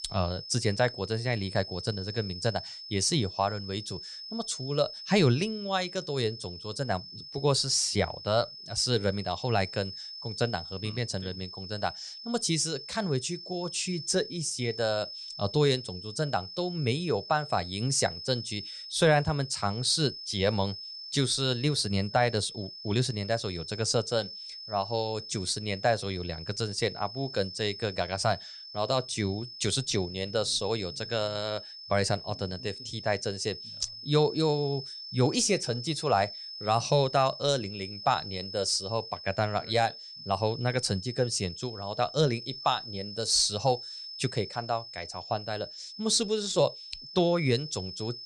呃，之前在国政，现在离开国政的这个民政党，也是以华人为主。那么除了还有另外一个多元种族政党，不过是小的，是人民党，后来跟共政党合并变成人民共政党。那么其实看回去过去这一些的呃多元种族政党都没有办法影响政局，虽然他们尝试结盟。就是六十年代的五五六十年代的时候有这个摄政，然后九十年代的时候有两个阵线，阿布跟这个嘎嘎赛，然后到九九十九年的时候有这个巴厘山 alternative 替代阵线，又又有,有一些成绩出来，然后到二零零八年的时候巴嘎丹拉亚，然后那个成绩更显著，然后到二零一八年的时候。就可以看到改朝换代了。那么是不是说多元种族